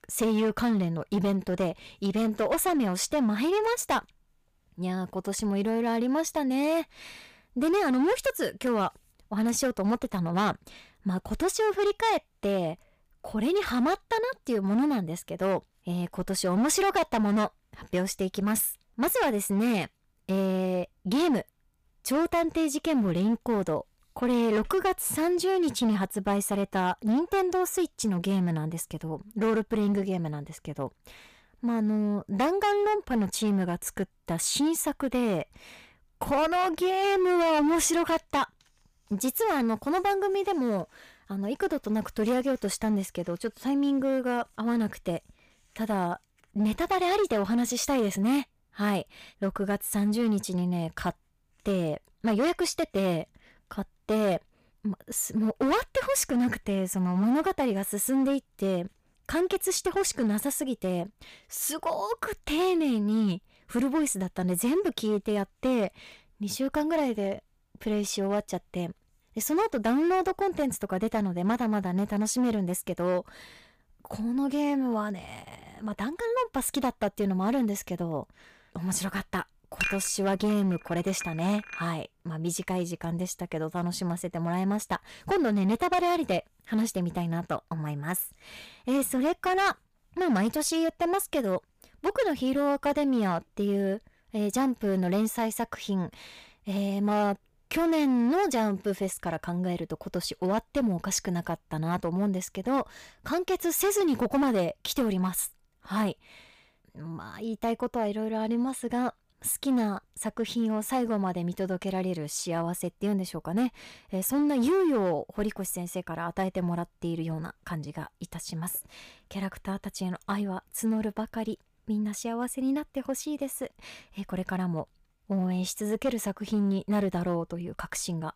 声優関連のイベントでイベント納めをしてまいりました。いやー今年もありましたねでねでのもう一つ今日はお話しようと思ってたのは、まあ、今年を振り返ってこれにハマったなっていうものなんですけど、えー、今年面白かったもの発表していきますまずはですね、えー、ゲーム「超探偵事件簿レインコード」これ6月30日に発売された任天堂スイッチのゲームなんですけどロールプレイングゲームなんですけど、まあ、あの弾丸論破のチームが作った新作でこのゲームは面白かった実はあのこの番組でもあの幾度となく取り上げようとしたんですけどちょっとタイミングが合わなくてただネタバレありででお話し,したいいすねはい、6月30日にね買って、まあ、予約してて買ってもう終わってほしくなくてその物語が進んでいって完結してほしくなさすぎてすごーく丁寧にフルボイスだったんで全部聞いてやって2週間ぐらいで。プレイし終わっっちゃってその後ダウンロードコンテンツとか出たのでまだまだね楽しめるんですけどこのゲームはね弾丸論破好きだったっていうのもあるんですけど面白かった今年はゲームこれでしたねはい、まあ、短い時間でしたけど楽しませてもらいました今度ねネタバレありで話してみたいなと思いますえー、それからまあ毎年言ってますけど僕のヒーローアカデミアっていう、えー、ジャンプの連載作品えー、まあ去年のジャンプフェスから考えると今年終わってもおかしくなかったなと思うんですけど完結せずにここまで来ております。はい。まあ言いたいことはいろいろありますが好きな作品を最後まで見届けられる幸せっていうんでしょうかねえ。そんな猶予を堀越先生から与えてもらっているような感じがいたします。キャラクターたちへの愛は募るばかりみんな幸せになってほしいですえ。これからも。応援し続けるる作品になるだろううという確信が